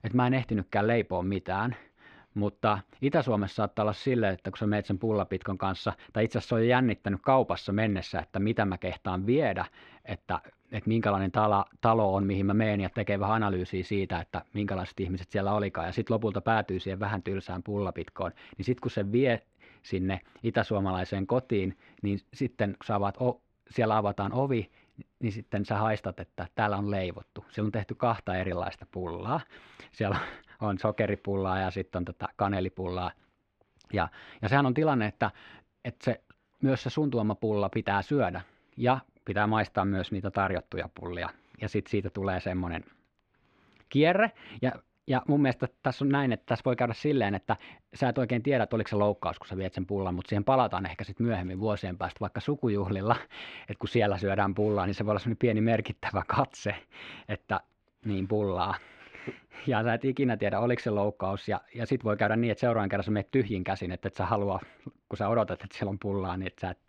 että mä en ehtinytkään leipoa mitään. Mutta Itä-Suomessa saattaa olla silleen, että kun sä meet sen pullapitkon kanssa, tai itse asiassa se on jo jännittänyt kaupassa mennessä, että mitä mä kehtaan viedä, että, että minkälainen tala, talo on, mihin mä meen ja tekee vähän analyysiä siitä, että minkälaiset ihmiset siellä olikaan. Ja sitten lopulta päätyy siihen vähän tylsään pullapitkoon. Niin sitten kun se vie sinne itäsuomalaiseen kotiin, niin sitten o- siellä avataan ovi, niin sitten sä haistat, että täällä on leivottu. Siellä on tehty kahta erilaista pullaa. Siellä on sokeripullaa ja sitten on tätä kanelipullaa. Ja, ja sehän on tilanne, että, että, se, myös se sun tuoma pulla pitää syödä ja pitää maistaa myös niitä tarjottuja pullia. Ja sitten siitä tulee semmoinen kierre. Ja ja mun mielestä tässä on näin, että tässä voi käydä silleen, että sä et oikein tiedä, että oliko se loukkaus, kun sä viet sen pullan, mutta siihen palataan ehkä sitten myöhemmin vuosien päästä, vaikka sukujuhlilla, että kun siellä syödään pullaa, niin se voi olla pieni merkittävä katse, että niin pullaa. Ja sä et ikinä tiedä, oliko se loukkaus, ja, ja sitten voi käydä niin, että seuraavan kerran sä tyhjin käsin, että et sä haluaa, kun sä odotat, että siellä on pullaa, niin että sä et